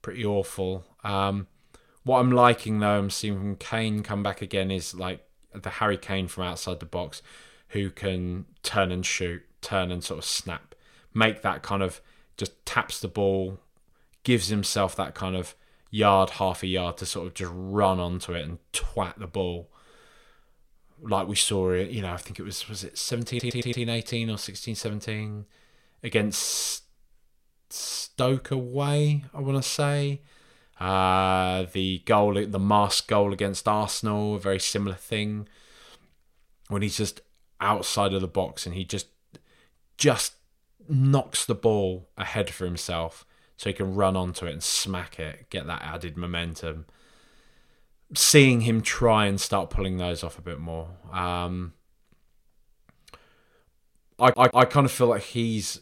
pretty awful um, what i'm liking though i'm seeing from kane come back again is like the harry kane from outside the box who can turn and shoot turn and sort of snap make that kind of just taps the ball gives himself that kind of yard half a yard to sort of just run onto it and twat the ball like we saw it, you know i think it was was it 1718 or 1617 against stoke away i want to say uh the goal the mask goal against arsenal a very similar thing when he's just outside of the box and he just just knocks the ball ahead for himself so he can run onto it and smack it, get that added momentum. Seeing him try and start pulling those off a bit more. Um, I kind of feel like he's